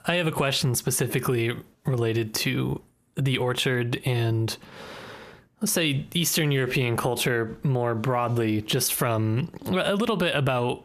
I have a question specifically related to the orchard and let's say Eastern European culture more broadly. Just from a little bit about.